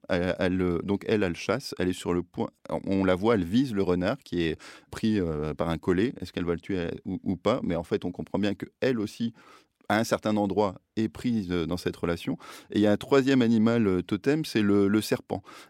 elle, donc, elle, elle, chasse. elle est sur le point. On la voit, elle vise le renard, qui est pris euh, par un collet. Est-ce qu'elle va le tuer elle, ou, ou pas Mais en fait, on comprend bien qu'elle aussi. À un certain endroit, est prise dans cette relation. Et il y a un troisième animal totem, c'est le, le serpent.